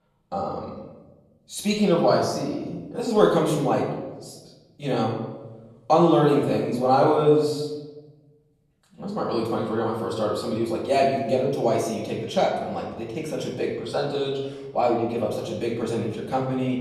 Um, speaking of YC, this is where it comes from, like, you know, unlearning things. When I, was, when I was in my early 20s working on my first startup, somebody was like, yeah, if you can get into YC, you take the check. And I'm like, but they take such a big percentage. Why would you give up such a big percentage of your company?